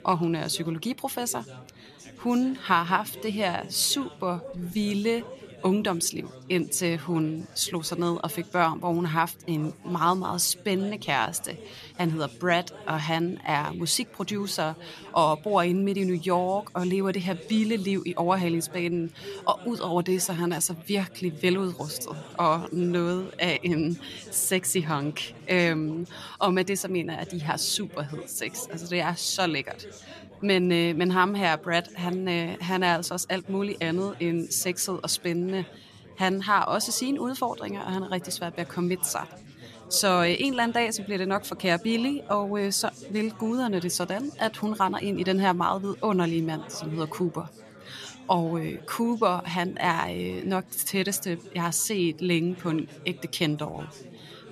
og hun er psykologiprofessor. Hun har haft det her super vilde ungdomsliv, indtil hun slog sig ned og fik børn, hvor hun har haft en meget, meget spændende kæreste. Han hedder Brad, og han er musikproducer og bor inde midt i New York og lever det her vilde liv i overhalingsbanen. Og ud over det, så han er han altså virkelig veludrustet og noget af en sexy hunk. Øhm, og med det så mener jeg, at de har superhed sex. Altså det er så lækkert. Men, øh, men ham her, Brad, han, øh, han er altså også alt muligt andet end sexet og spændende. Han har også sine udfordringer, og han er rigtig svært ved at, at med sig. Så øh, en eller anden dag, så bliver det nok for kære Billy, og øh, så vil guderne det sådan, at hun render ind i den her meget vidunderlige mand, som hedder Cooper. Og øh, Cooper, han er øh, nok det tætteste, jeg har set længe på en ægte Kendall.